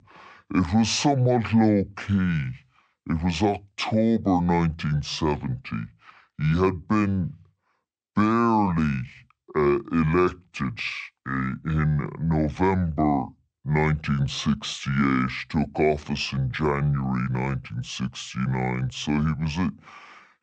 it was somewhat low key it was october 1970 he had been barely uh, elected in november 1968 took office in january 1969